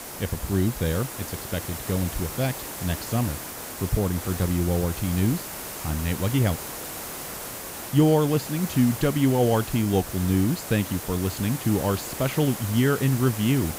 If approved there, it's expected to go into effect next summer. Reporting for WORT News, I'm Nate Waggehout. You're listening to WORT Local News. Thank you for listening to our special Year in Review.